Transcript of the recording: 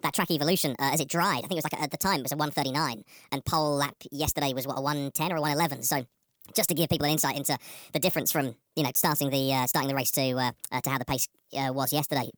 that track evolution uh, as it dried I think it was like a, at the time it was a one thirty nine and pole lap yesterday was what a one ten or a one eleven so just to give people an insight into the difference from. You know, starting the uh, starting the race to uh, uh, to how the pace uh, was yesterday.